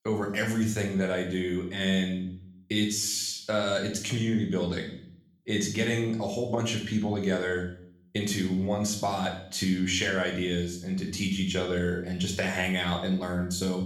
over everything that I do. and it's uh, it's community building. It's getting a whole bunch of people together into one spot to share ideas and to teach each other and just to hang out and learn. So